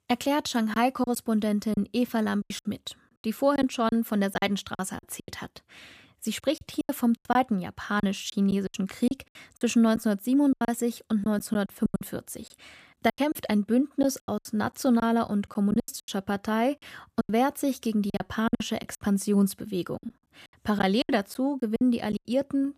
Erklärt Shanghai Korrespondentin Eva Lambi Schmidt, die vorhin schon von der Seidenstraße erzählt hat. Sie spricht hier vom Zweiten Japanisch-Chinesischen Krieg zwischen 1937 und 1945. Da kämpft ein Bündnis aus nationaler und kommunistischer Partei und wehrt sich gegen die japanische Expansionsbewegung. Parallel dazu gewinnen die Alliierten